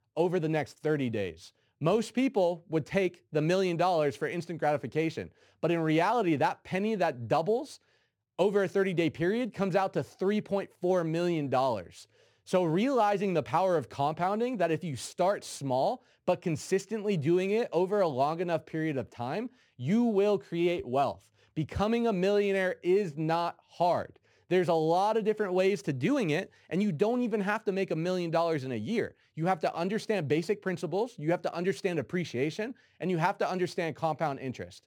over the next 30 days most people would take the million dollars for instant gratification. But in reality, that penny that doubles over a 30 day period comes out to $3.4 million. So realizing the power of compounding, that if you start small, but consistently doing it over a long enough period of time, you will create wealth. Becoming a millionaire is not hard. There's a lot of different ways to doing it, and you don't even have to make a million dollars in a year. You have to understand basic principles, you have to understand appreciation, and you have to understand compound interest.